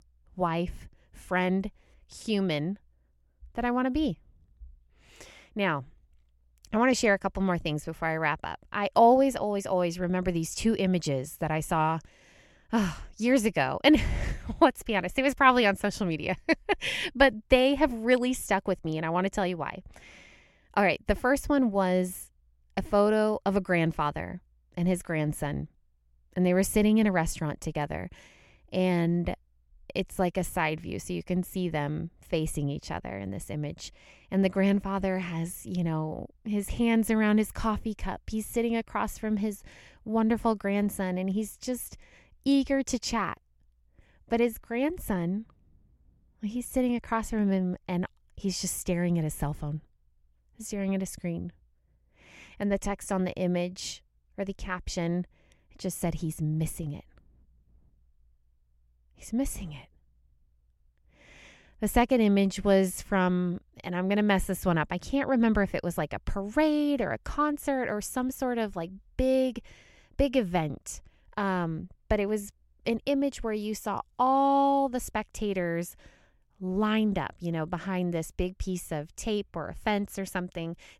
Wife, friend, human that I want to be. Now, I want to share a couple more things before I wrap up. I always, always, always remember these two images that I saw oh, years ago. And let's be honest, it was probably on social media, but they have really stuck with me. And I want to tell you why. All right. The first one was a photo of a grandfather and his grandson. And they were sitting in a restaurant together. And it's like a side view, so you can see them facing each other in this image. And the grandfather has, you know, his hands around his coffee cup. He's sitting across from his wonderful grandson and he's just eager to chat. But his grandson, he's sitting across from him and he's just staring at his cell phone, staring at a screen. And the text on the image or the caption just said he's missing it. He's missing it the second image was from and I'm gonna mess this one up. I can't remember if it was like a parade or a concert or some sort of like big big event um, but it was an image where you saw all the spectators lined up you know behind this big piece of tape or a fence or something